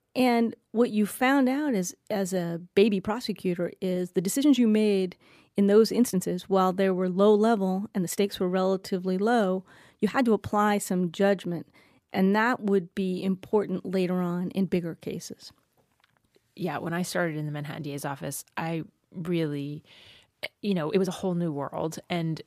and what you found out is as a baby prosecutor is the decisions you made. In those instances, while they were low level and the stakes were relatively low, you had to apply some judgment, and that would be important later on in bigger cases. Yeah, when I started in the Manhattan DA's office, I really, you know, it was a whole new world. And